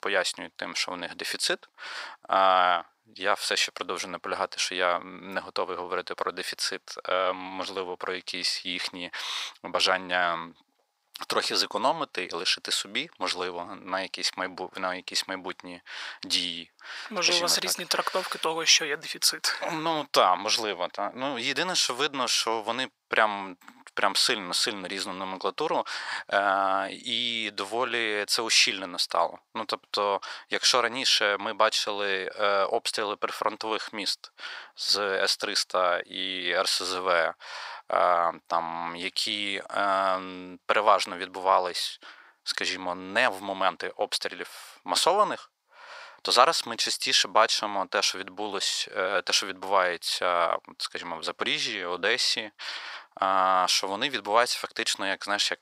пояснюють тим, що в них дефіцит. Я все ще продовжую наполягати, що я не готовий говорити про дефіцит, можливо, про якісь їхні бажання. Трохи зекономити і лишити собі, можливо, на якісь майбутні, на якісь майбутні дії. Може, у вас так. різні трактовки того, що є дефіцит? Ну так, можливо, Та. Ну єдине, що видно, що вони прям прям сильно, сильно різну номенклатуру, і доволі це ущільне стало. Ну тобто, якщо раніше ми бачили обстріли прифронтових міст з с 300 і РСЗВ. Там, які переважно відбувались, скажімо, не в моменти обстрілів масованих, то зараз ми частіше бачимо те, що те, що відбувається, скажімо, в Запоріжжі, Одесі. Що вони відбуваються фактично, як, знаєш,